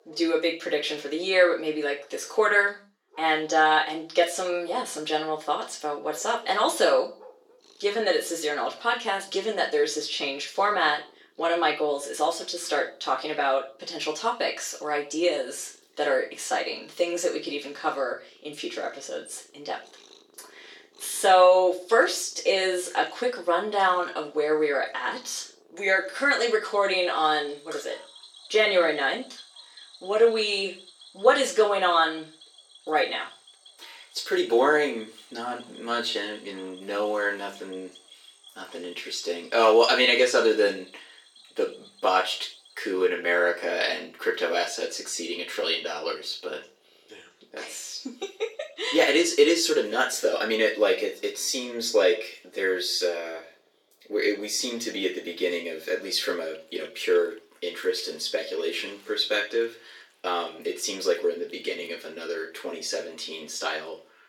do a big prediction for the year, but maybe like this quarter and, uh, and get some, yeah, some general thoughts about what's up. And also, given that it's a Zero Knowledge podcast, given that there's this changed format, one of my goals is also to start talking about potential topics or ideas that are exciting, things that we could even cover in future episodes in depth. So, first is a quick rundown of where we are at. We are currently recording on what is it? January 9th. What are we what is going on right now? It's pretty boring, not much I mean, nowhere, nothing, nothing interesting. Oh, well, I mean, I guess other than the botched coup in America and crypto assets exceeding a trillion dollars, but Damn. that's yeah it is it is sort of nuts though i mean it like it it seems like there's uh it, we seem to be at the beginning of at least from a you know pure interest and speculation perspective um it seems like we're in the beginning of another twenty seventeen style